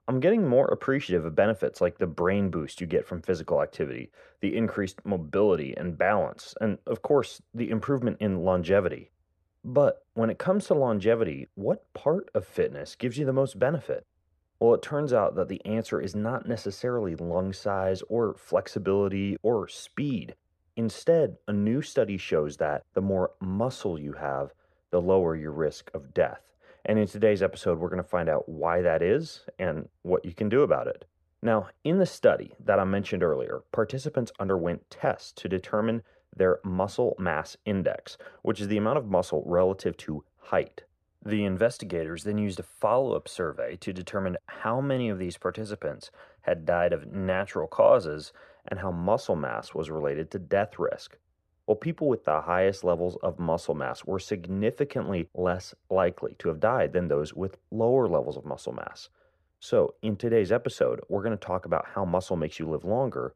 I'm getting more appreciative of benefits like the brain boost you get from physical activity, the increased mobility and balance, and of course, the improvement in longevity. But when it comes to longevity, what part of fitness gives you the most benefit? Well, it turns out that the answer is not necessarily lung size or flexibility or speed. Instead, a new study shows that the more muscle you have, the lower your risk of death. And in today's episode, we're going to find out why that is and what you can do about it. Now, in the study that I mentioned earlier, participants underwent tests to determine their muscle mass index, which is the amount of muscle relative to height. The investigators then used a follow up survey to determine how many of these participants had died of natural causes and how muscle mass was related to death risk. Well, people with the highest levels of muscle mass were significantly less likely to have died than those with lower levels of muscle mass. So, in today's episode, we're going to talk about how muscle makes you live longer,